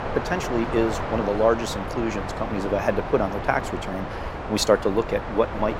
potentially is one of the largest inclusions companies have had to put on their tax return. We start to look at what might